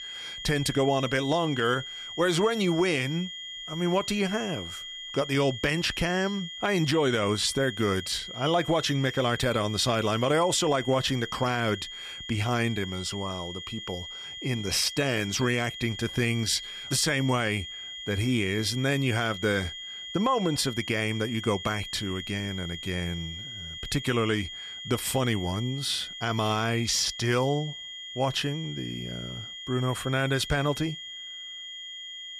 tend to go on a bit longer whereas when you win i mean what do you have got the old bench cam i enjoy those they're good i like watching mikel arteta on the sideline but i also like watching the crowd behind him as well the people in the stands reacting to things the same way that he is and then you have the the moments of the game that you go back to again and again uh, particularly the funny ones am i still watching the uh, bruno fernandez penalty